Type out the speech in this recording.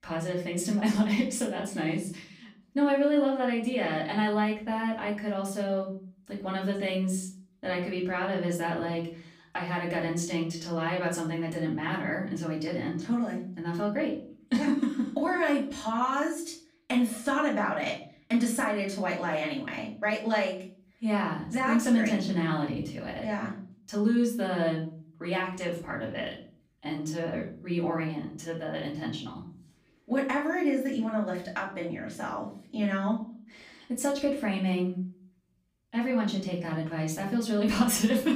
positive things to my life. so that's nice. No, I really love that idea. and I like that I could also like one of the things that I could be proud of is that, like I had a gut instinct to lie about something that didn't matter, and so I didn't totally. and that felt great. Or I paused and thought about it and decided to white lie anyway, right? Like, yeah, bring some intentionality to it. Yeah. To lose the reactive part of it and to reorient to the intentional. Whatever it is that you want to lift up in yourself, you know? It's such good framing. Everyone should take that advice. That feels really positive.